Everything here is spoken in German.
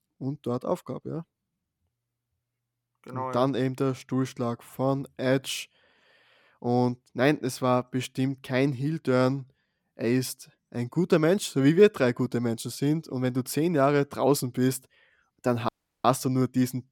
und dort aufgab, ja. Genau. Und dann eben, eben der Stuhlschlag von Edge. Und nein, es war bestimmt kein Heel-Turn. Er ist ein guter Mensch, so wie wir drei gute Menschen sind. Und wenn du zehn Jahre draußen bist, dann hast du nur diesen